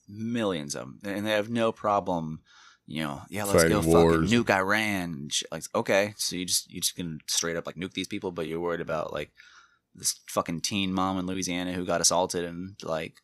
Millions of them, and they have no problem. You know, yeah, Fighting let's go wars. fucking nuke Iran. Like, okay, so you just you just gonna straight up like nuke these people? But you're worried about like this fucking teen mom in Louisiana who got assaulted and like